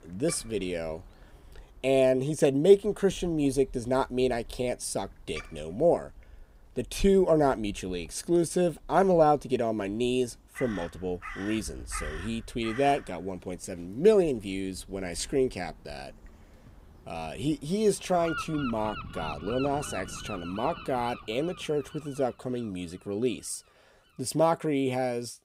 this video. And he said, "Making Christian music does not mean I can't suck dick no more. The two are not mutually exclusive. I'm allowed to get on my knees for multiple reasons." So he tweeted that got 1.7 million views. When I screen that, uh, he he is trying to mock God. Lil Nas X is trying to mock God and the church with his upcoming music release. This mockery has